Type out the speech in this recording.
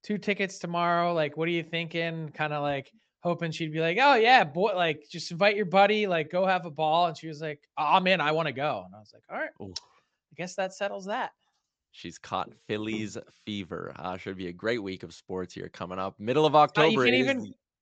two tickets tomorrow. Like, what are you thinking? Kind of like Hoping she'd be like, oh, yeah, boy, like just invite your buddy, like go have a ball. And she was like, I'm oh, in. I want to go. And I was like, all right, Ooh. I guess that settles that. She's caught Philly's fever. Uh, should be a great week of sports here coming up. Middle of October. Uh, you, can't is- even,